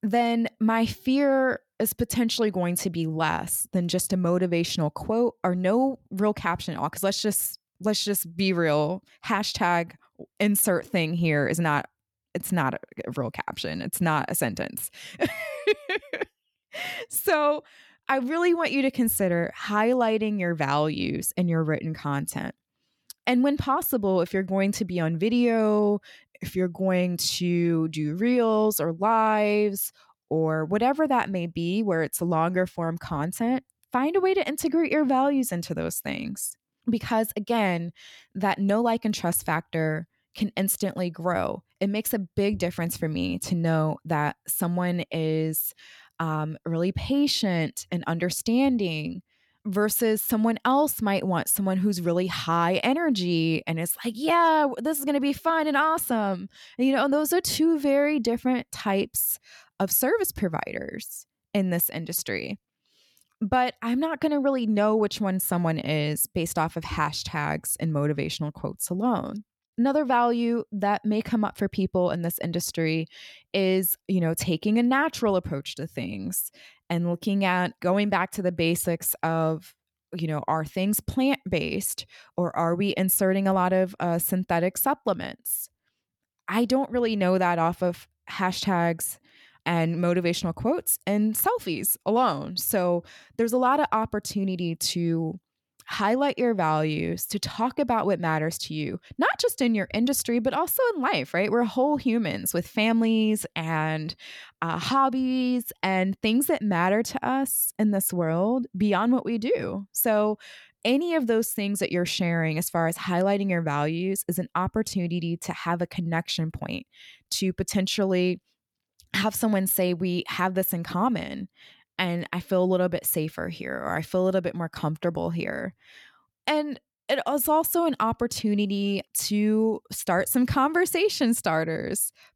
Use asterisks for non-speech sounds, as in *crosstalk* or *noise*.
then my fear is potentially going to be less than just a motivational quote or no real caption at all because let's just let's just be real hashtag insert thing here is not it's not a real caption it's not a sentence *laughs* so I really want you to consider highlighting your values in your written content. And when possible, if you're going to be on video, if you're going to do reels or lives or whatever that may be, where it's longer form content, find a way to integrate your values into those things. Because again, that no, like, and trust factor can instantly grow. It makes a big difference for me to know that someone is. Um, really patient and understanding, versus someone else might want someone who's really high energy and is like, "Yeah, this is going to be fun and awesome." And, you know, those are two very different types of service providers in this industry. But I'm not going to really know which one someone is based off of hashtags and motivational quotes alone. Another value that may come up for people in this industry is, you know, taking a natural approach to things and looking at going back to the basics of, you know, are things plant based or are we inserting a lot of uh, synthetic supplements? I don't really know that off of hashtags and motivational quotes and selfies alone. So there's a lot of opportunity to. Highlight your values to talk about what matters to you, not just in your industry, but also in life, right? We're whole humans with families and uh, hobbies and things that matter to us in this world beyond what we do. So, any of those things that you're sharing as far as highlighting your values is an opportunity to have a connection point, to potentially have someone say, We have this in common. And I feel a little bit safer here, or I feel a little bit more comfortable here. And it is also an opportunity to start some conversation starters